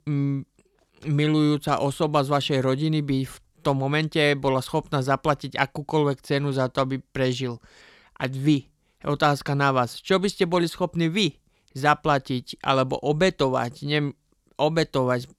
m, milujúca osoba z vašej rodiny by v tom momente bola schopná zaplatiť akúkoľvek cenu za to, aby prežil. Ať vy, otázka na vás, čo by ste boli schopní vy zaplatiť, alebo obetovať, ne, obetovať